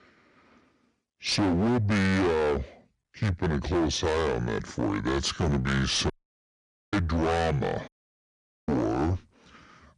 so we'll be uh, keeping a close eye on that for you. That's going to be some high drama sure.